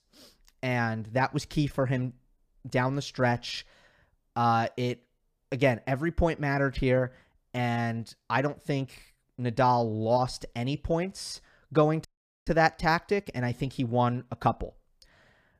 and that was key for him down the stretch uh, it again every point mattered here and i don't think nadal lost any points going to that tactic and i think he won a couple